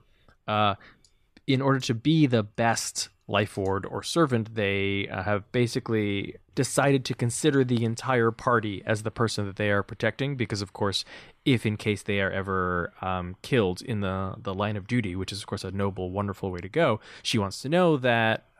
uh, in order to be the best life ward or servant they uh, have basically decided to consider the entire party as the person that they are protecting because of course if in case they are ever um, killed in the, the line of duty which is of course a noble wonderful way to go she wants to know that